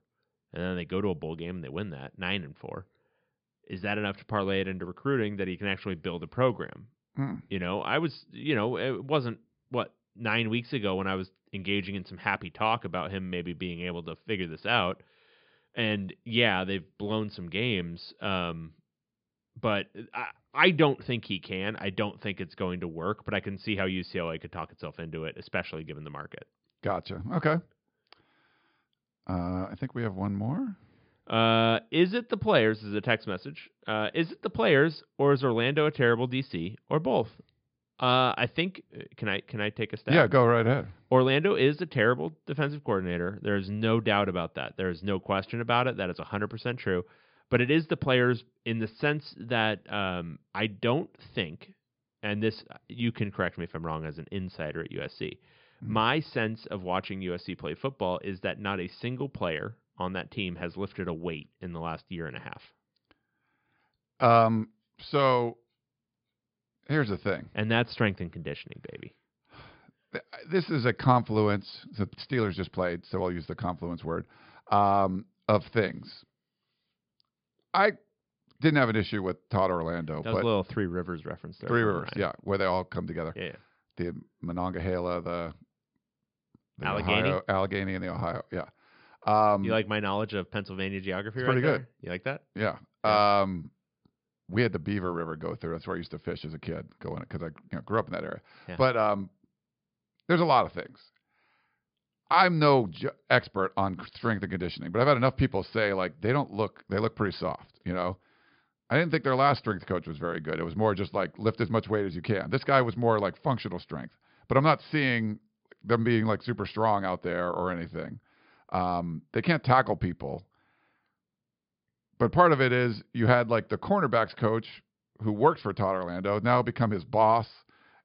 and then they go to a bowl game and they win that nine and four. Is that enough to parlay it into recruiting that he can actually build a program? Mm. You know, I was, you know, it wasn't what nine weeks ago when I was engaging in some happy talk about him maybe being able to figure this out. And yeah, they've blown some games, um, but I, I don't think he can. I don't think it's going to work, but I can see how UCLA could talk itself into it, especially given the market. Gotcha. Okay. Uh, I think we have one more. Uh, is it the players? This is a text message. Uh, is it the players, or is Orlando a terrible DC, or both? Uh, I think. Can I can I take a stab? Yeah, go right ahead. Orlando is a terrible defensive coordinator. There is no doubt about that. There is no question about it. That is hundred percent true. But it is the players in the sense that um, I don't think. And this, you can correct me if I'm wrong, as an insider at USC. My sense of watching USC play football is that not a single player on that team has lifted a weight in the last year and a half. Um. So here's the thing. And that's strength and conditioning, baby. This is a confluence. The Steelers just played, so I'll use the confluence word um, of things. I didn't have an issue with Todd Orlando. That was but a little three rivers reference there. Three rivers, yeah, where they all come together. Yeah, yeah. The Monongahela, the. Allegheny? Ohio, allegheny in the ohio yeah um, you like my knowledge of pennsylvania geography it's right pretty good there? you like that yeah, yeah. Um, we had the beaver river go through that's where i used to fish as a kid going because i you know, grew up in that area yeah. but um, there's a lot of things i'm no j- expert on strength and conditioning but i've had enough people say like they don't look they look pretty soft you know i didn't think their last strength coach was very good it was more just like lift as much weight as you can this guy was more like functional strength but i'm not seeing them being like super strong out there or anything um, they can't tackle people but part of it is you had like the cornerbacks coach who works for todd orlando now become his boss